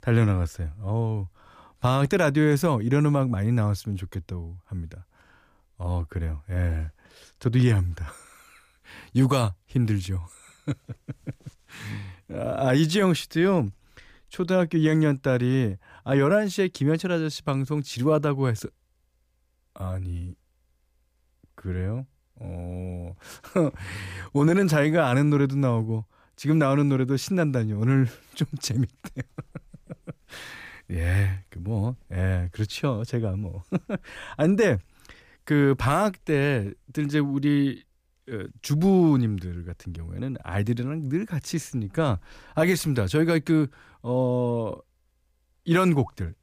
달려 나갔어요. 방학 때 라디오에서 이런 음악 많이 나왔으면 좋겠다고 합니다. 어 그래요. 예, 저도 이해합니다. 육아 힘들죠. 아 이지영 씨도요. 초등학교 2학년 딸이, 아, 11시에 김현철 아저씨 방송 지루하다고 해서, 아니, 그래요? 어... 오늘은 자기가 아는 노래도 나오고, 지금 나오는 노래도 신난다니, 오늘 좀 재밌대요. 예, 그 뭐, 예, 그렇죠. 제가 뭐. 아, 근데, 그 방학 때, 이제 우리, 주부님들 같은 경우에는 아이들이랑늘 같이 있으니까 알겠습니다. 저희가 그 어~ 이런 곡들